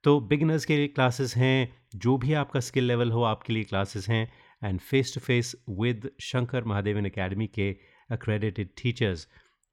तो बिगनर्स के लिए क्लासेज हैं जो भी आपका स्किल लेवल हो आपके लिए क्लासेज हैं and face to face with Shankar Mahadevan academy के अक्रेडिटेड टीचर्स